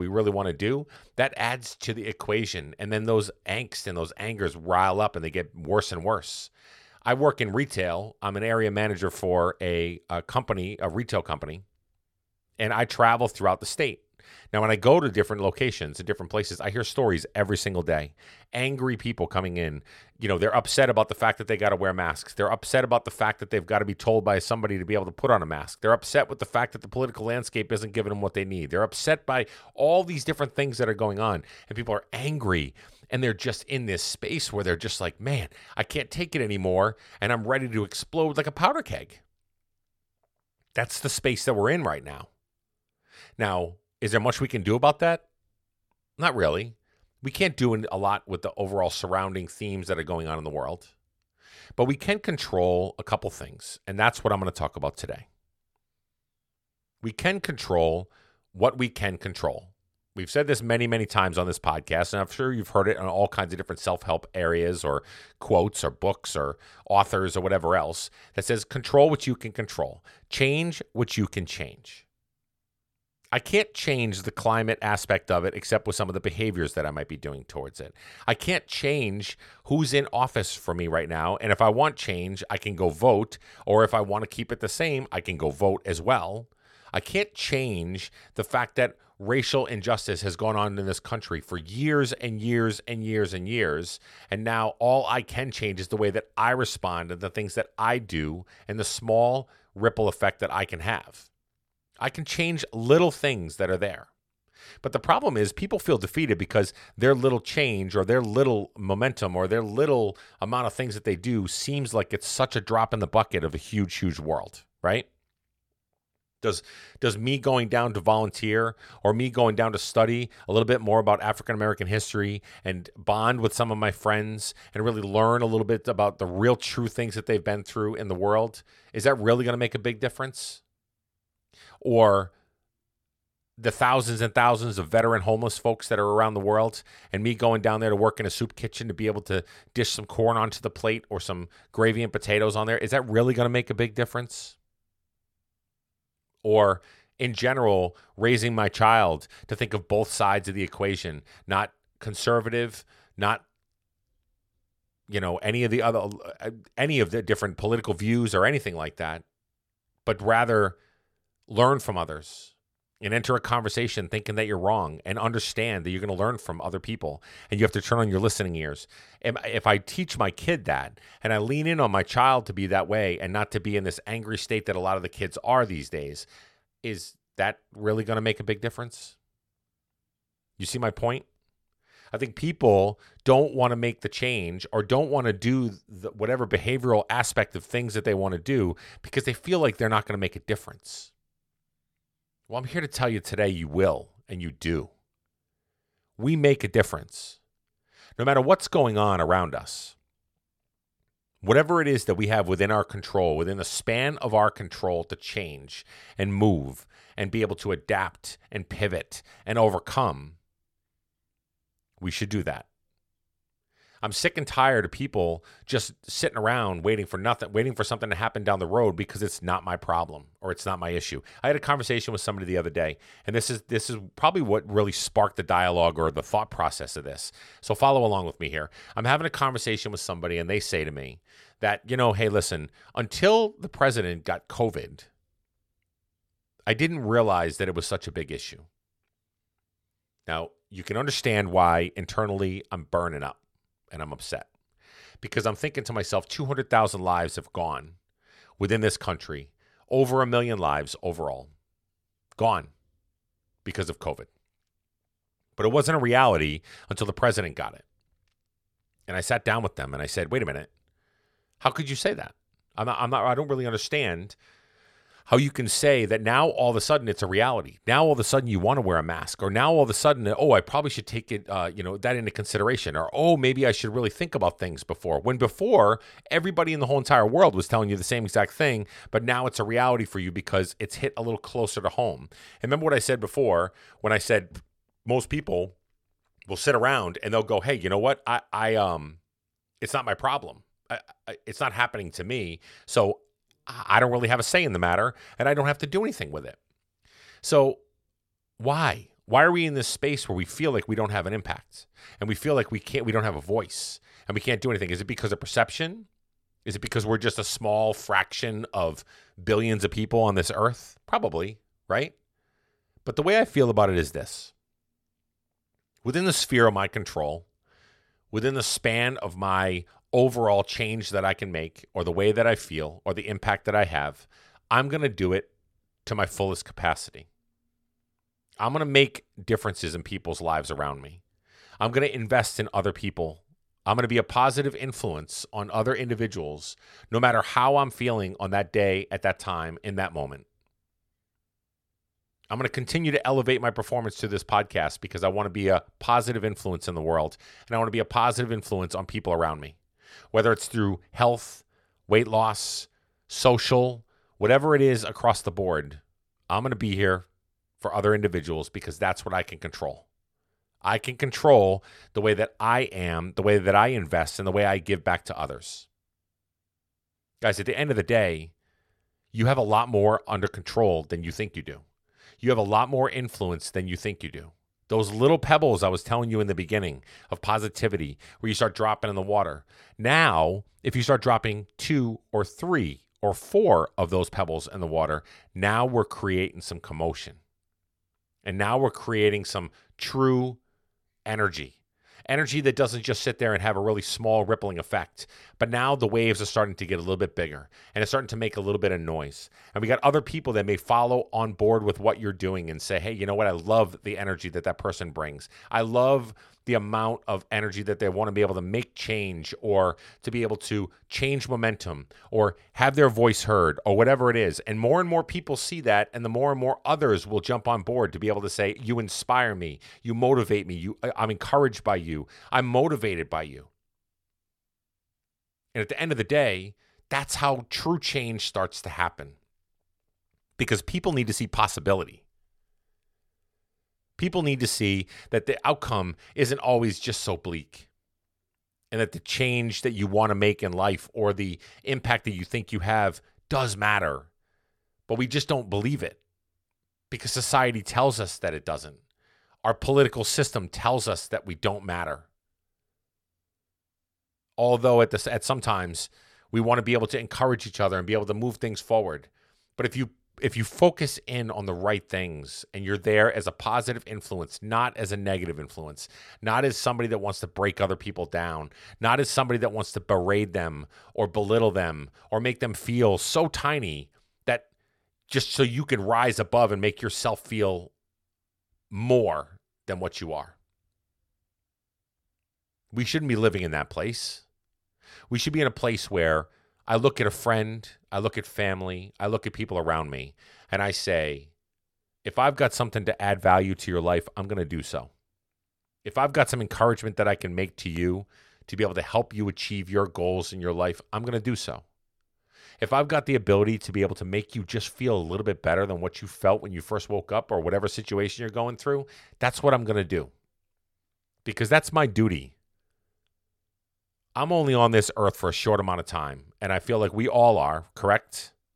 we really wanna do. That adds to the equation. And then those angst and those angers rile up and they get worse and worse. I work in retail. I'm an area manager for a, a company, a retail company, and I travel throughout the state. Now, when I go to different locations and different places, I hear stories every single day. Angry people coming in. You know, they're upset about the fact that they got to wear masks. They're upset about the fact that they've got to be told by somebody to be able to put on a mask. They're upset with the fact that the political landscape isn't giving them what they need. They're upset by all these different things that are going on. And people are angry. And they're just in this space where they're just like, man, I can't take it anymore. And I'm ready to explode like a powder keg. That's the space that we're in right now. Now, is there much we can do about that not really we can't do a lot with the overall surrounding themes that are going on in the world but we can control a couple things and that's what i'm going to talk about today we can control what we can control we've said this many many times on this podcast and i'm sure you've heard it on all kinds of different self-help areas or quotes or books or authors or whatever else that says control what you can control change what you can change i can't change the climate aspect of it except with some of the behaviors that i might be doing towards it i can't change who's in office for me right now and if i want change i can go vote or if i want to keep it the same i can go vote as well i can't change the fact that racial injustice has gone on in this country for years and years and years and years and now all i can change is the way that i respond and the things that i do and the small ripple effect that i can have I can change little things that are there. But the problem is people feel defeated because their little change or their little momentum or their little amount of things that they do seems like it's such a drop in the bucket of a huge huge world, right? Does does me going down to volunteer or me going down to study a little bit more about African American history and bond with some of my friends and really learn a little bit about the real true things that they've been through in the world is that really going to make a big difference? or the thousands and thousands of veteran homeless folks that are around the world and me going down there to work in a soup kitchen to be able to dish some corn onto the plate or some gravy and potatoes on there is that really going to make a big difference or in general raising my child to think of both sides of the equation not conservative not you know any of the other any of the different political views or anything like that but rather Learn from others and enter a conversation thinking that you're wrong and understand that you're going to learn from other people and you have to turn on your listening ears. And if I teach my kid that and I lean in on my child to be that way and not to be in this angry state that a lot of the kids are these days, is that really going to make a big difference? You see my point? I think people don't want to make the change or don't want to do whatever behavioral aspect of things that they want to do because they feel like they're not going to make a difference. Well, I'm here to tell you today you will and you do. We make a difference. No matter what's going on around us, whatever it is that we have within our control, within the span of our control to change and move and be able to adapt and pivot and overcome, we should do that. I'm sick and tired of people just sitting around waiting for nothing, waiting for something to happen down the road because it's not my problem or it's not my issue. I had a conversation with somebody the other day and this is this is probably what really sparked the dialogue or the thought process of this. So follow along with me here. I'm having a conversation with somebody and they say to me that, you know, hey listen, until the president got covid, I didn't realize that it was such a big issue. Now, you can understand why internally I'm burning up. And I'm upset because I'm thinking to myself: two hundred thousand lives have gone within this country, over a million lives overall, gone because of COVID. But it wasn't a reality until the president got it, and I sat down with them and I said, "Wait a minute, how could you say that? I'm not—I I'm not, don't really understand." how you can say that now all of a sudden it's a reality now all of a sudden you want to wear a mask or now all of a sudden oh i probably should take it uh, you know that into consideration or oh maybe i should really think about things before when before everybody in the whole entire world was telling you the same exact thing but now it's a reality for you because it's hit a little closer to home and remember what i said before when i said most people will sit around and they'll go hey you know what i i um it's not my problem I, I, it's not happening to me so I don't really have a say in the matter and I don't have to do anything with it. So, why? Why are we in this space where we feel like we don't have an impact and we feel like we can't, we don't have a voice and we can't do anything? Is it because of perception? Is it because we're just a small fraction of billions of people on this earth? Probably, right? But the way I feel about it is this within the sphere of my control, within the span of my Overall, change that I can make, or the way that I feel, or the impact that I have, I'm going to do it to my fullest capacity. I'm going to make differences in people's lives around me. I'm going to invest in other people. I'm going to be a positive influence on other individuals, no matter how I'm feeling on that day, at that time, in that moment. I'm going to continue to elevate my performance to this podcast because I want to be a positive influence in the world and I want to be a positive influence on people around me. Whether it's through health, weight loss, social, whatever it is across the board, I'm going to be here for other individuals because that's what I can control. I can control the way that I am, the way that I invest, and the way I give back to others. Guys, at the end of the day, you have a lot more under control than you think you do, you have a lot more influence than you think you do. Those little pebbles I was telling you in the beginning of positivity, where you start dropping in the water. Now, if you start dropping two or three or four of those pebbles in the water, now we're creating some commotion. And now we're creating some true energy. Energy that doesn't just sit there and have a really small rippling effect. But now the waves are starting to get a little bit bigger and it's starting to make a little bit of noise. And we got other people that may follow on board with what you're doing and say, hey, you know what? I love the energy that that person brings. I love the amount of energy that they want to be able to make change or to be able to change momentum or have their voice heard or whatever it is and more and more people see that and the more and more others will jump on board to be able to say you inspire me you motivate me you i'm encouraged by you i'm motivated by you and at the end of the day that's how true change starts to happen because people need to see possibility People need to see that the outcome isn't always just so bleak and that the change that you want to make in life or the impact that you think you have does matter. But we just don't believe it because society tells us that it doesn't. Our political system tells us that we don't matter. Although at this, at sometimes we want to be able to encourage each other and be able to move things forward. But if you if you focus in on the right things and you're there as a positive influence, not as a negative influence, not as somebody that wants to break other people down, not as somebody that wants to berate them or belittle them or make them feel so tiny that just so you can rise above and make yourself feel more than what you are. We shouldn't be living in that place. We should be in a place where. I look at a friend, I look at family, I look at people around me, and I say, if I've got something to add value to your life, I'm going to do so. If I've got some encouragement that I can make to you to be able to help you achieve your goals in your life, I'm going to do so. If I've got the ability to be able to make you just feel a little bit better than what you felt when you first woke up or whatever situation you're going through, that's what I'm going to do because that's my duty. I'm only on this earth for a short amount of time. And I feel like we all are, correct?